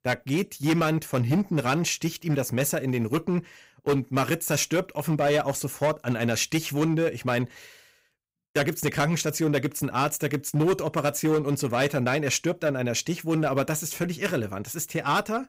Da geht jemand von hinten ran, sticht ihm das Messer in den Rücken und Maritza stirbt offenbar ja auch sofort an einer Stichwunde. Ich meine, da gibt's eine Krankenstation, da gibt's einen Arzt, da gibt's Notoperationen und so weiter. Nein, er stirbt an einer Stichwunde, aber das ist völlig irrelevant. Das ist Theater,